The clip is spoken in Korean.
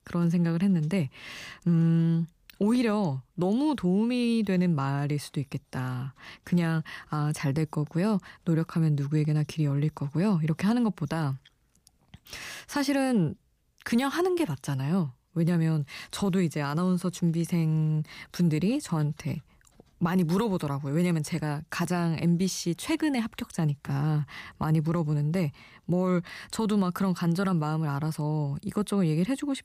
그런 생각을 했는데, 음, 오히려 너무 도움이 되는 말일 수도 있겠다. 그냥, 아, 잘될 거고요. 노력하면 누구에게나 길이 열릴 거고요. 이렇게 하는 것보다 사실은 그냥 하는 게 맞잖아요. 왜냐면 하 저도 이제 아나운서 준비생 분들이 저한테 많이 물어보더라고요. 왜냐면 제가 가장 MBC 최근에 합격자니까 많이 물어보는데 뭘 저도 막 그런 간절한 마음을 알아서 이것저것 얘기를 해주고